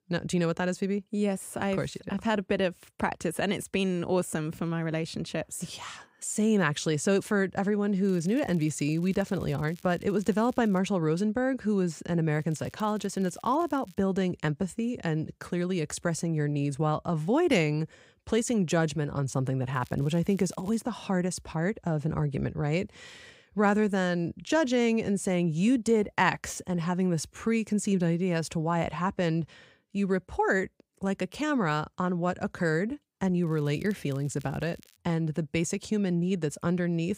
Now, do you know what that is, Phoebe? Yes, of I've, course you do. I've had a bit of practice and it's been awesome for my relationships. Yeah same actually so for everyone who is new to nvc we definitely aren't but it was developed by marshall rosenberg who was an american psychologist and it's all about building empathy and clearly expressing your needs while avoiding placing judgment on something that happened which i think is always the hardest part of an argument right rather than judging and saying you did x and having this preconceived idea as to why it happened you report like a camera on what occurred and you relate your feelings about it and the basic human need that's